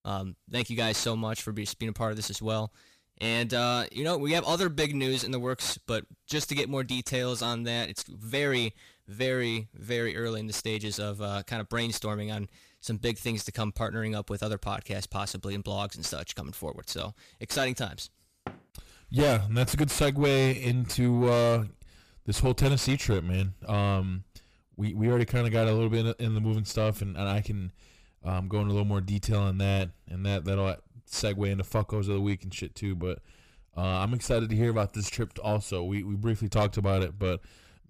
Um thank you guys so much for being a part of this as well. And uh you know, we have other big news in the works, but just to get more details on that, it's very very very early in the stages of uh kind of brainstorming on some big things to come partnering up with other podcasts possibly and blogs and such coming forward. So, exciting times. Yeah, and that's a good segue into uh this whole Tennessee trip, man. Um we we already kind of got a little bit in the moving stuff and and I can I'm um, going a little more detail on that and that, that'll segue into fuckos of the week and shit too. But, uh, I'm excited to hear about this trip also. We, we briefly talked about it, but,